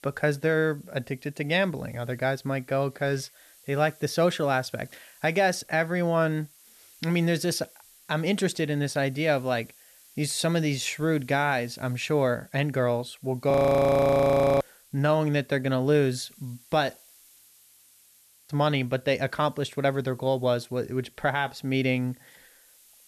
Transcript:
because they're addicted to gambling other guys might go cuz they like the social aspect i guess everyone i mean there's this i'm interested in this idea of like these some of these shrewd guys i'm sure and girls will go knowing that they're going to lose but money but they accomplished whatever their goal was which perhaps meeting